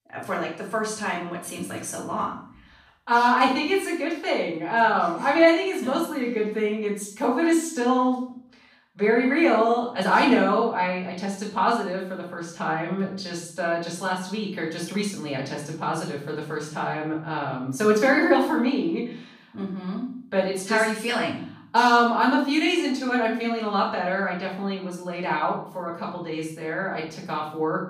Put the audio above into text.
for like the first time in what seems like so long? Uh, I think it's a good thing. Um, I mean, I think it's mostly a good thing. It's COVID is still very real. As I know, I, I tested positive for the first time just uh, just last week or just recently I tested positive for the first time. Um, so it's very real for me. Mm-hmm. But it's just how are you feeling? Um, I'm a few days into it. I'm feeling a lot better. I definitely was laid out for a couple days there. I took off work